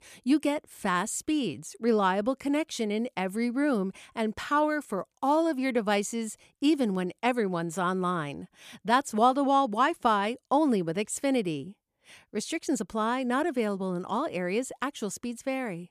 you get fast speeds, reliable connection in every room, and power for all of your devices, even when everyone's online. That's wall to wall Wi Fi only with Xfinity. Restrictions apply, not available in all areas, actual speeds vary